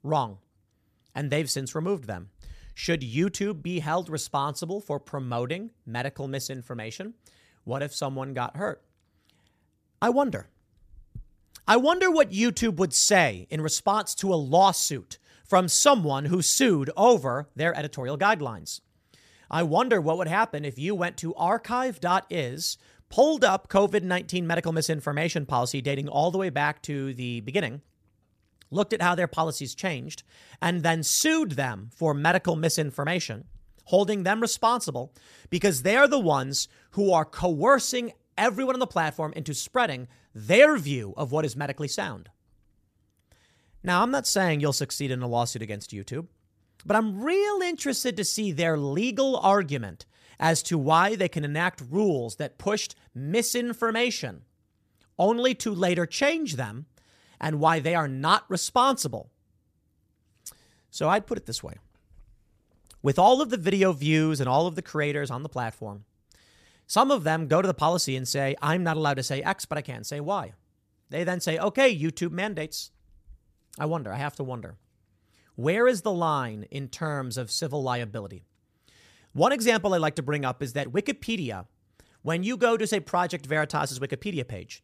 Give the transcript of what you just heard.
wrong, and they've since removed them. Should YouTube be held responsible for promoting medical misinformation? What if someone got hurt? I wonder. I wonder what YouTube would say in response to a lawsuit. From someone who sued over their editorial guidelines. I wonder what would happen if you went to archive.is, pulled up COVID 19 medical misinformation policy dating all the way back to the beginning, looked at how their policies changed, and then sued them for medical misinformation, holding them responsible because they are the ones who are coercing everyone on the platform into spreading their view of what is medically sound. Now, I'm not saying you'll succeed in a lawsuit against YouTube, but I'm real interested to see their legal argument as to why they can enact rules that pushed misinformation only to later change them and why they are not responsible. So I'd put it this way with all of the video views and all of the creators on the platform, some of them go to the policy and say, I'm not allowed to say X, but I can't say Y. They then say, okay, YouTube mandates i wonder i have to wonder where is the line in terms of civil liability one example i like to bring up is that wikipedia when you go to say project veritas's wikipedia page